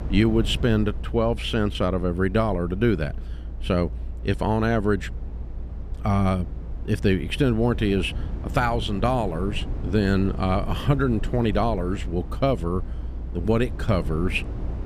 you would spend 12 cents out of every dollar to do that. So, if on average, uh, if the extended warranty is $1,000, then uh, $120 will cover what it covers